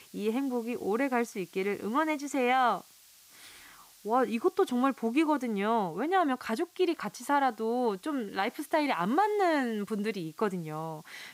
이 행복이 오래 갈수 있기를 응원해 주세요. 와, 이것도 정말 복이거든요. 왜냐하면 가족끼리 같이 살아도 좀 라이프 스타일이 안 맞는 분들이 있거든요.